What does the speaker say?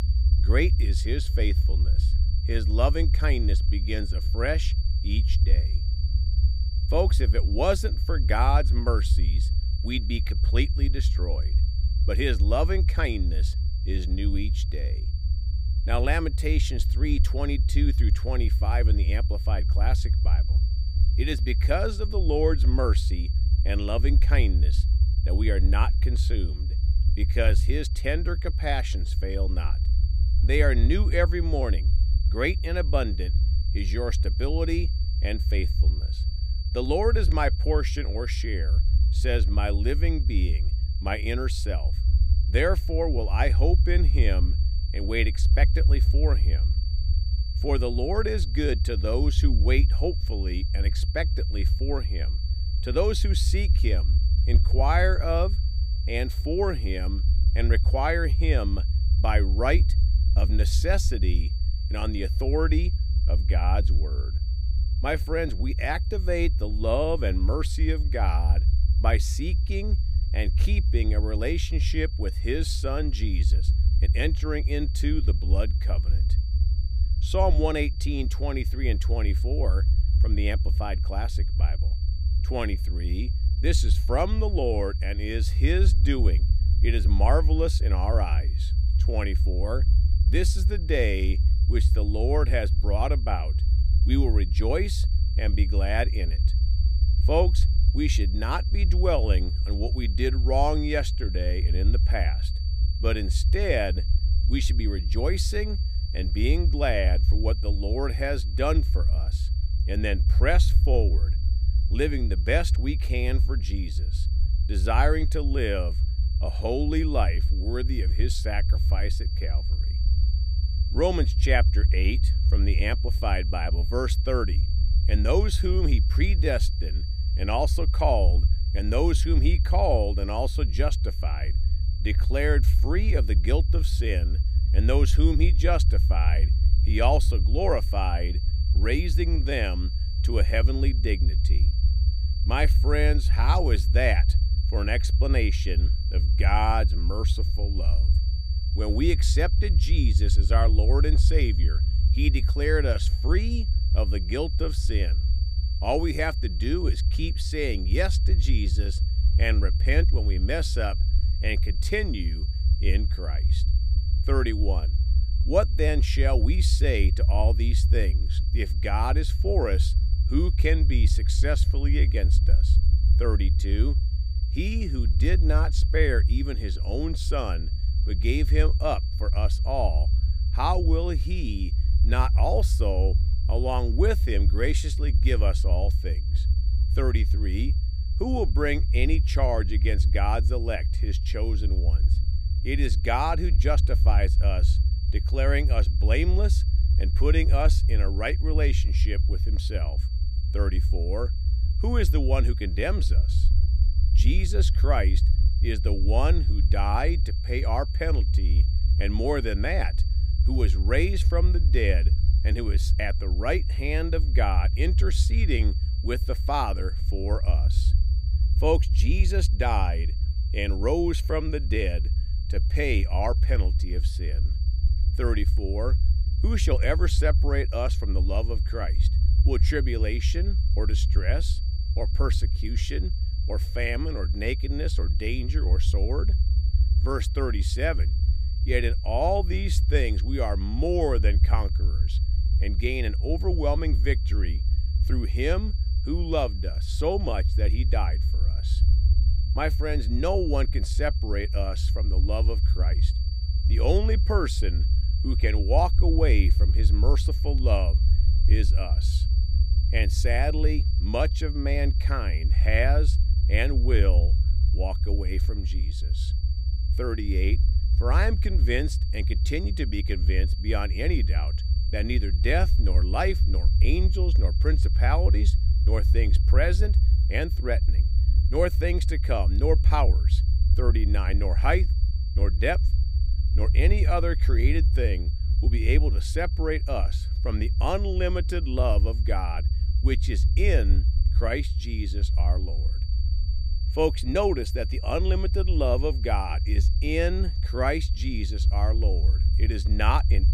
Great is his faithfulness. His loving kindness begins afresh each day. Folks, if it wasn't for God's mercies, we'd be completely destroyed. But his loving kindness is new each day. Now, Lamentations three twenty-two through twenty-five in the Amplified Classic Bible. It is because of the Lord's mercy and loving kindness that we are not consumed. Because his tender compassions fail not, they are new every morning. Great and abundant is your stability and faithfulness. The Lord is my portion or share, says my living being. My inner self. Therefore, will I hope in Him and wait expectantly for Him. For the Lord is good to those who wait hopefully and expectantly for Him, to those who seek Him, inquire of and for Him, and require Him by right of necessity and on the authority of God's Word. My friends, we activate the love and mercy of God by seeking. And keeping a relationship with his son Jesus and entering into the blood covenant. Psalm 118, 23, and 24 from the Amplified Classic Bible. 23, this is from the Lord and is his doing. It is marvelous in our eyes. 24, this is the day which the Lord has brought about. We will rejoice and be glad in it. Folks, we should not be dwelling on what we did wrong yesterday and in the past, but instead we should be rejoicing and being glad for what the Lord has done for us, and then press forward, living the best we can for Jesus, desiring to live a holy life worthy of his sacrifice at Calvary. Romans chapter 8 from the Amplified Bible, verse 30 And those whom he predestined. And also called, and those whom he called and also justified, declared free of the guilt of sin, and those whom he justified, he also glorified, raising them to a heavenly dignity. My friends, how is that for an explanation of God's merciful love? When we accepted Jesus as our Lord and Savior, he declared us free of the guilt of sin. All we have to do is keep saying yes to Jesus and repent when we mess up and continue in Christ. 31. What then shall we say to all these things? If God is for us, who can be successfully against us? 32. He who did not spare even his own son, but gave him up for us all, how will he not also? Along with Him, graciously give us all things. 33. Who will bring any charge against God's elect, His chosen ones? It is God who justifies us, declaring us blameless and putting us in a right relationship with Himself. 34. Who is the one who condemns us? Jesus Christ is the one who died to pay our penalty, and more than that, who was raised from the dead. And who is at the right hand of God interceding with the Father for us. Folks, Jesus died and rose from the dead to pay our penalty of sin. 34. Who shall ever separate us from the love of Christ? Will tribulation, or distress, or persecution, or famine, or nakedness, or danger, or sword? Verse 37. Yet in all these things we are more than conquerors. And gain an overwhelming victory through Him who loved us so much that He died for us. My friends, no one can separate us from the love of Christ. The only person who can walk away from His merciful love is us. And sadly, much of mankind has and will walk away from Jesus. 38. For I am convinced and continue to be convinced beyond any doubt. That neither death, nor life, nor angels, nor principalities, nor things present and threatening, nor things to come, nor powers 39, nor height, nor depth, nor any other created thing will be able to separate us from the unlimited love of God which is in Christ Jesus our Lord folks notice that the unlimited love of god is in christ jesus our lord it is not in